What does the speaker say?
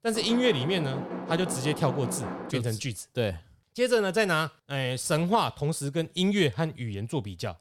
但是音乐里面呢，它就直接跳过字，变成句子。对，接着呢，再拿诶、呃、神话，同时跟音乐和语言做比较